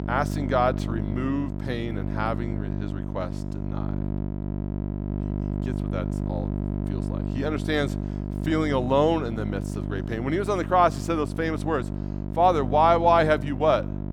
asking god to remove pain and having re- his request denied he gets what that all feels like. He understands feeling alone in the midst of great pain. When he was on the cross, he said those famous words, "Father, why, why have you what